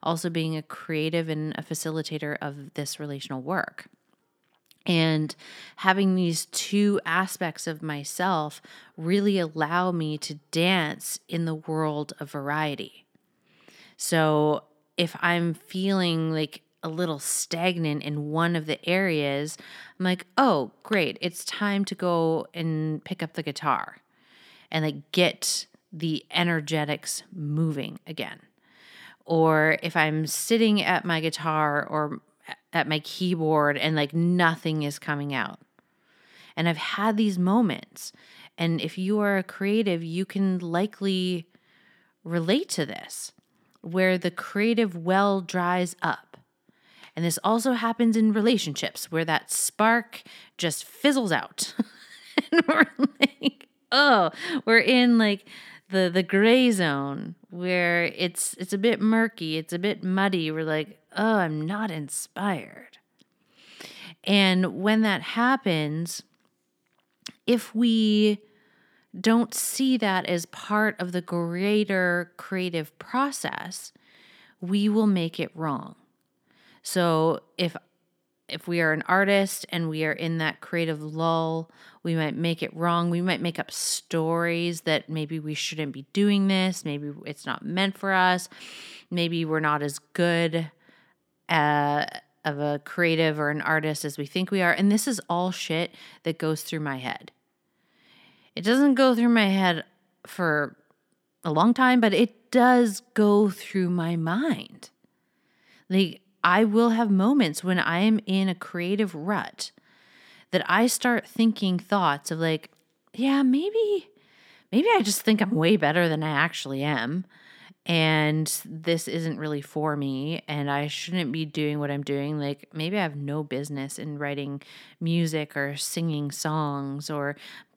also being a creative and a facilitator of this relational work. And having these two aspects of myself really allow me to dance in the world of variety. So if I'm feeling like a little stagnant in one of the areas, I'm like, oh, great, it's time to go and pick up the guitar and like get the energetics moving again or if i'm sitting at my guitar or at my keyboard and like nothing is coming out and i've had these moments and if you're a creative you can likely relate to this where the creative well dries up and this also happens in relationships where that spark just fizzles out and we're like oh we're in like the, the gray zone where it's it's a bit murky it's a bit muddy we're like oh i'm not inspired and when that happens if we don't see that as part of the greater creative process we will make it wrong so if if we are an artist and we are in that creative lull, we might make it wrong. We might make up stories that maybe we shouldn't be doing this. Maybe it's not meant for us. Maybe we're not as good uh, of a creative or an artist as we think we are. And this is all shit that goes through my head. It doesn't go through my head for a long time, but it does go through my mind. Like, I will have moments when I am in a creative rut that I start thinking thoughts of, like, yeah, maybe, maybe I just think I'm way better than I actually am. And this isn't really for me. And I shouldn't be doing what I'm doing. Like, maybe I have no business in writing music or singing songs or